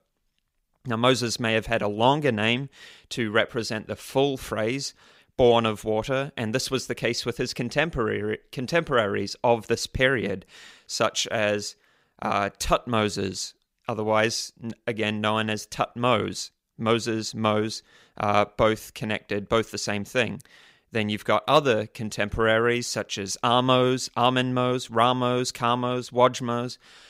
Now, Moses may have had a longer name to represent the full phrase, born of water, and this was the case with his contemporary contemporaries of this period, such as uh, Tutmoses, otherwise, again, known as Tutmos. Moses, Moses, uh, both connected, both the same thing then you've got other contemporaries such as amos amenmos ramos kamos wajmos